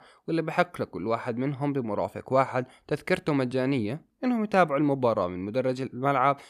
واللي بحق لكل واحد منهم بمرافق واحد تذكرته مجانية انهم يتابعوا المباراة من مدرج الملعب